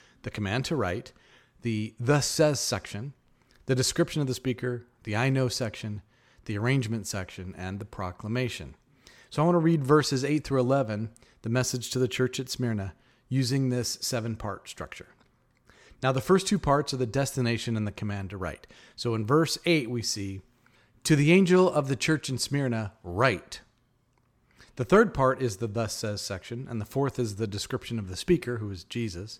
the command to write, the thus says section, the description of the speaker, the I know section, the arrangement section, and the proclamation. So I want to read verses 8 through 11, the message to the church at Smyrna, using this seven part structure. Now, the first two parts are the destination and the command to write. So in verse 8, we see, To the angel of the church in Smyrna, write. The third part is the thus says section, and the fourth is the description of the speaker, who is Jesus.